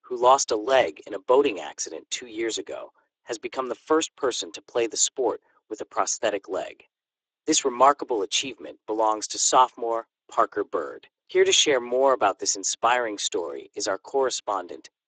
Who lost a leg in a boating accident two years ago has become the first person to play the sport with a prosthetic leg. This remarkable achievement belongs to sophomore Parker Bird. Here to share more about this inspiring story is our correspondent,